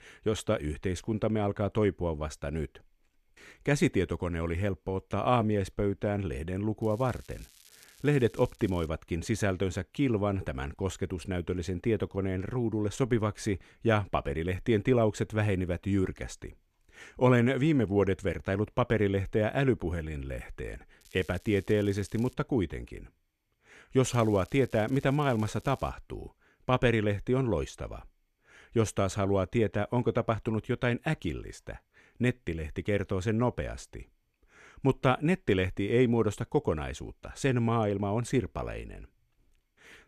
josta yhteiskuntamme alkaa toipua vasta nyt. Käsitietokone oli helppo ottaa aamiespöytään lehden lukua varten. Lehdet optimoivatkin sisältönsä kilvan tämän kosketusnäytöllisen tietokoneen ruudulle sopivaksi, ja paperilehtien tilaukset vähenivät jyrkästi. Olen viime vuodet vertailut paperilehteä älypuhelinlehteen, epätieteellisesti, mutta kuitenkin. Jos haluaa tietää, mitä maailmassa tapahtuu, paperilehti on loistava. Jos taas haluaa tietää, onko tapahtunut jotain äkillistä, nettilehti kertoo sen nopeasti. Mutta nettilehti ei muodosta kokonaisuutta, sen maailma on sirpaleinen.